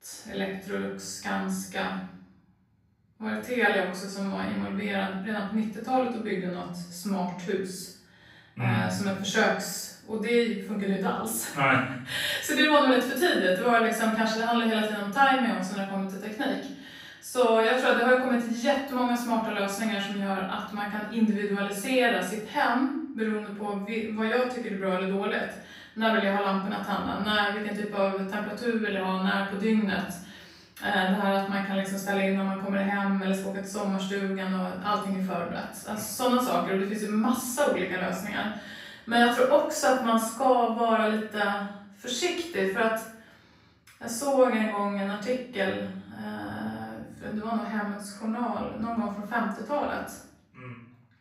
Electrolux, ganska... Var det Telia också som var involverad redan på 90-talet och byggde något smart hus mm. eh, som ett försöks... Och det funkade ju inte alls. Mm. Så det var nog lite för tidigt. Det, var liksom, kanske det handlade hela tiden om timing också när det kommer till teknik. Så jag tror att det har kommit jättemånga smarta lösningar som gör att man kan individualisera sitt hem beroende på vad jag tycker är bra eller dåligt. När vill jag ha lamporna att tända? När, vilken typ av temperatur vill jag ha? När på dygnet? Det här att man kan liksom ställa in när man kommer hem eller ska åka till sommarstugan och allting är förberett. Alltså mm. Sådana saker. Och det finns ju massa olika lösningar. Men jag tror också att man ska vara lite försiktig. för att Jag såg en gång en artikel, för det var nog Hemmets Journal, någon gång från 50-talet. Mm